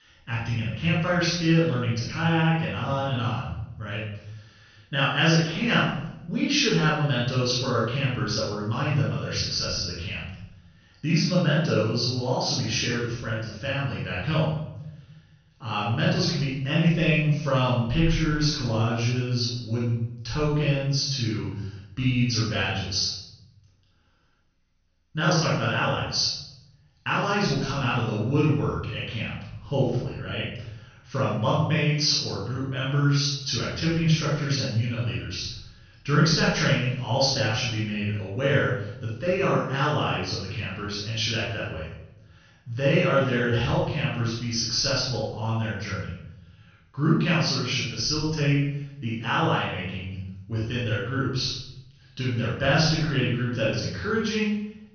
Acting in a campfire skit, learning to kayak, and on and on, right? Now, as a camp, we should have mementos for our campers that will remind them of their successes at camp. These mementos will also be shared with friends and family back home. Uh, mementos can be anything from pictures, collages, wooden tokens, to beads or badges. Now, let's talk about allies. Allies will come out of the woodwork at camp. Hopefully, right? From bunk mates or group members to activity instructors and unit leaders. During staff training, all staff should be made aware that they are allies of the campers and should act that way. They are there to help campers be successful on their journey. Group counselors should facilitate the ally making within their groups, doing their best to create a group that is encouraging